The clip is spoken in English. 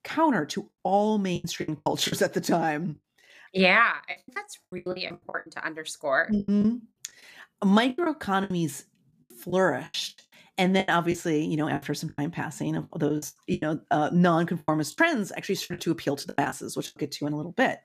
counter to all mainstream cultures at the time. Yeah, I think that's really important to underscore. Mm-hmm. Microeconomies flourished. And then, obviously, you know, after some time passing, of those, you know, uh, non conformist trends actually started to appeal to the masses, which I'll get to in a little bit.